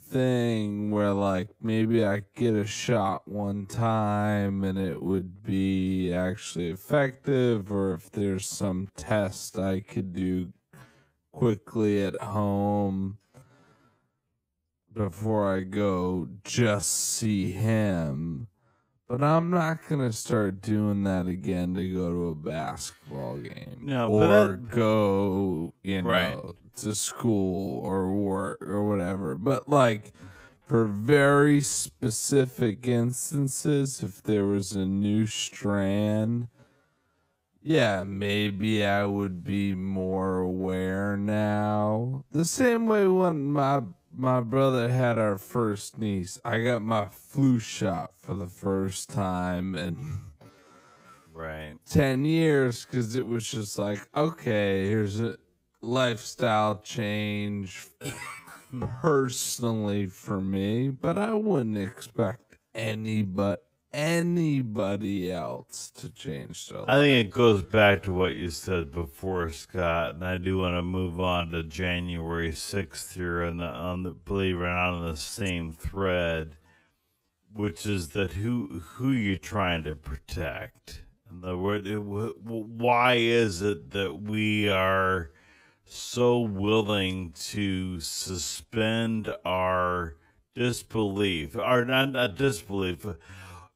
thing where like maybe i could get a shot one time and it would be actually effective or if there's some test i could do quickly at home before I go just see him, but I'm not gonna start doing that again to go to a basketball game. No, or that, go, you know, right. to school or work or whatever. But like for very specific instances, if there was a new strand, yeah, maybe I would be more aware now. The same way when my my brother had our first niece, I got my flu shot for the first time and Right. Ten years because it was just like okay here's a lifestyle change, personally for me, but I wouldn't expect anybody, anybody else to change. I think it goes back to what you said before, Scott, and I do want to move on to January sixth here, and believe we're not on the same thread, which is that who who you're trying to protect, and why is it that we are so willing to suspend our disbelief, or not, not disbelief,